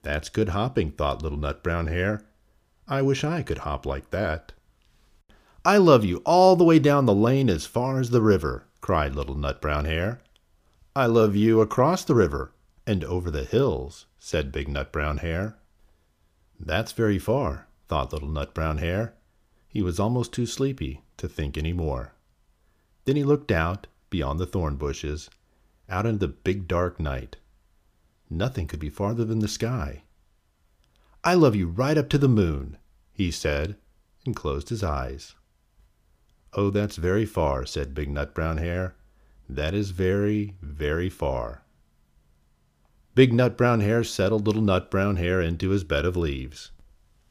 "That's good hopping," thought little Nut Brown Hare. "I wish I could hop like that." "I love you all the way down the lane as far as the river," cried little Nut Brown Hare. "I love you across the river and over the hills," said big Nut Brown Hare. "That's very far," thought little Nut Brown Hare. He was almost too sleepy to think any more. Then he looked out, beyond the thorn bushes, out into the big dark night. Nothing could be farther than the sky. I love you right up to the moon, he said, and closed his eyes. Oh, that's very far, said Big Nut Brown Hare. That is very, very far. Big Nut Brown Hare settled little Nut Brown Hare into his bed of leaves.